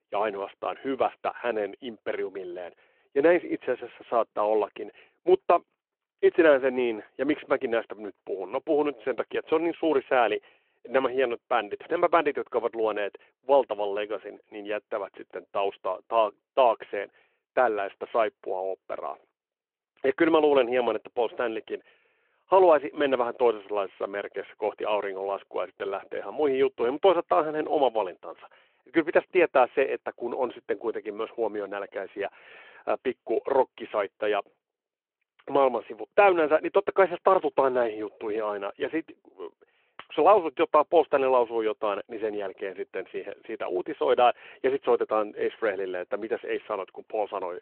ja ainoastaan hyvästä hänen imperiumilleen. Ja näin se itse asiassa saattaa ollakin. Mutta itse sen niin, ja miksi mäkin näistä nyt puhun. No puhun nyt sen takia, että se on niin suuri sääli nämä hienot bändit, nämä bändit, jotka ovat luoneet valtavan legasin, niin jättävät sitten tausta taakseen tällaista saippua operaa. Ja kyllä mä luulen hieman, että Paul Stanleykin haluaisi mennä vähän toisenlaisessa merkeissä kohti auringonlaskua ja sitten lähtee ihan muihin juttuihin, mutta toisaalta on hänen oma valintansa. Et kyllä pitäisi tietää se, että kun on sitten kuitenkin myös huomionälkäisiä nälkäisiä maailman sivut maailmansivut täynnänsä, niin totta kai tartutaan näihin juttuihin aina. Ja sitten se sä lausut jotain, Paul Stanley lausuu jotain, niin sen jälkeen sitten siihen, siitä uutisoidaan. Ja sitten soitetaan Ace Frehlille, että mitä se Ace sanot, kun Paul sanoi